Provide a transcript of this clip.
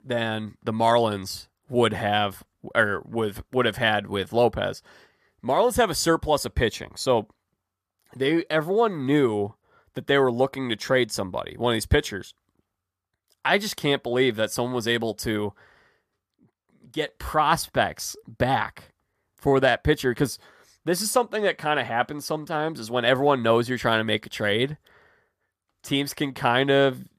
than the Marlins would have or would, would have had with Lopez. Marlins have a surplus of pitching, so they everyone knew that they were looking to trade somebody, one of these pitchers. I just can't believe that someone was able to get prospects back for that pitcher because. This is something that kind of happens sometimes is when everyone knows you're trying to make a trade teams can kind of,